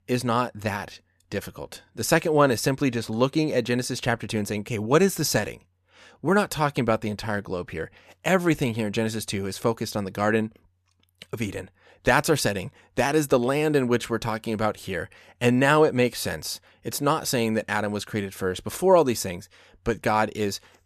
is not that difficult. The second one is simply just looking at Genesis chapter 2 and saying, okay, what is the setting? We're not talking about the entire globe here. Everything here in Genesis 2 is focused on the Garden of Eden. That's our setting. That is the land in which we're talking about here. And now it makes sense. It's not saying that Adam was created first before all these things, but God is